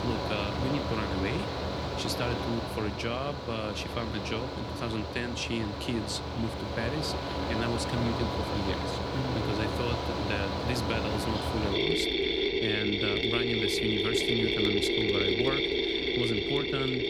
look uh, we need to run away she started to look for a job. Uh, she found a job in two thousand ten. She and kids moved to Paris, and I was commuting for three years mm-hmm. because I thought that this battle is not fully lost. And uh, running this University New Economic School where I worked was important.